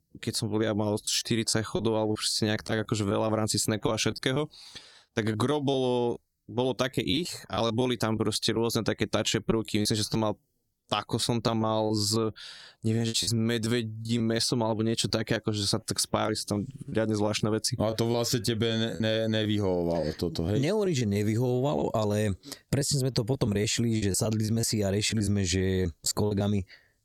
keď som bol ja mal 40 chodov alebo proste nejak tak akože veľa v rámci a všetkého, tak gro bolo, bolo také ich, ale boli tam proste rôzne také tačie prvky. Myslím, že som to mal ako som tam mal s, neviem, že či s medvedím mesom alebo niečo také, ako že sa tak spájali sa tam riadne zvláštne veci. A to vlastne tebe ne, ne, nevyhovovalo toto, hej? Nehorí, že nevyhovovalo, ale presne sme to potom riešili, že sadli sme si a riešili sme, že s kolegami,